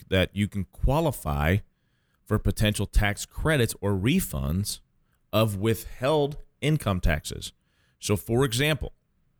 that you can qualify for potential tax credits or refunds of withheld income taxes. So, for example,